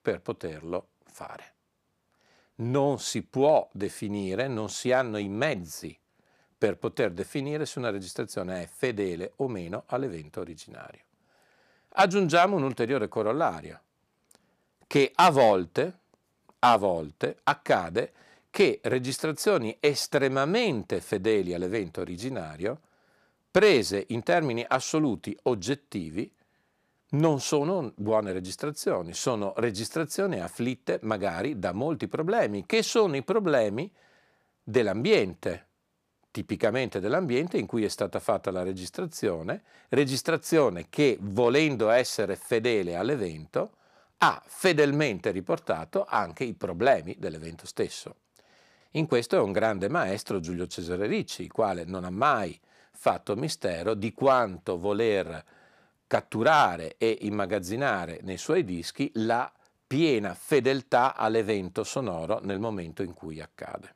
per poterlo fare. Non si può definire, non si hanno i mezzi per poter definire se una registrazione è fedele o meno all'evento originario. Aggiungiamo un ulteriore corollario, che a volte, a volte, accade che registrazioni estremamente fedeli all'evento originario, prese in termini assoluti oggettivi, non sono buone registrazioni, sono registrazioni afflitte magari da molti problemi, che sono i problemi dell'ambiente tipicamente dell'ambiente in cui è stata fatta la registrazione, registrazione che, volendo essere fedele all'evento, ha fedelmente riportato anche i problemi dell'evento stesso. In questo è un grande maestro Giulio Cesare Ricci, il quale non ha mai fatto mistero di quanto voler catturare e immagazzinare nei suoi dischi la piena fedeltà all'evento sonoro nel momento in cui accade.